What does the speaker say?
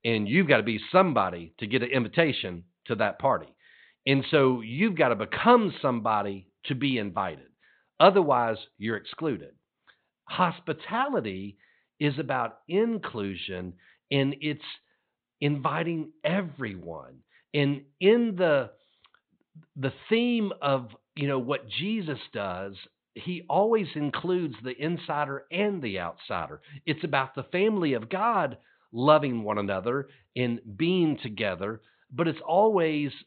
And you've got to be somebody to get an invitation to that party. And so, you've got to become somebody to be invited. Otherwise, you're excluded. Hospitality is about inclusion and it's inviting everyone. And in the, the theme of you know what Jesus does, he always includes the insider and the outsider. It's about the family of God loving one another and being together, but it's always